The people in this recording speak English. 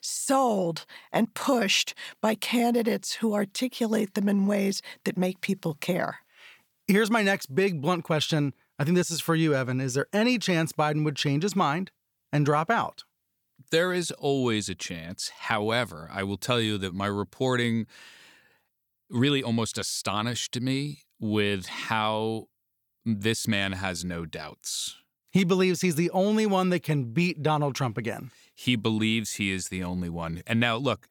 sold and pushed by candidates who articulate them in ways that make people care. Here's my next big blunt question. I think this is for you, Evan. Is there any chance Biden would change his mind and drop out? There is always a chance. However, I will tell you that my reporting really almost astonished me with how this man has no doubts. He believes he's the only one that can beat Donald Trump again. He believes he is the only one. And now, look,